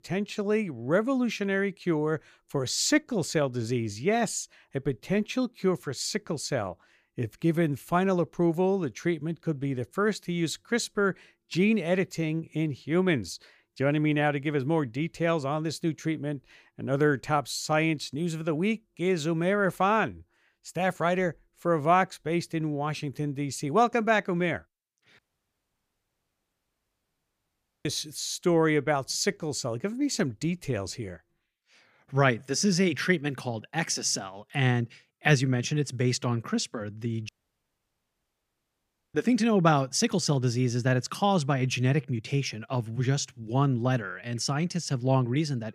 revolutionary cure for sickle cell disease. Yes, a potential cure for sickle cell. If given final approval, the treatment could be the first to use CRISPR gene editing in humans. Joining me now to give us more details on this new treatment, another top science news of the week, is umair Irfan, staff writer for Vox based in Washington, D.C. Welcome back, Umer. this story about sickle cell. Give me some details here. Right. This is a treatment called Exacell, and as you mentioned, it's based on CRISPR, the gene The thing to know about sickle cell disease is that it's caused by a genetic mutation of just one letter. And scientists have long reasoned that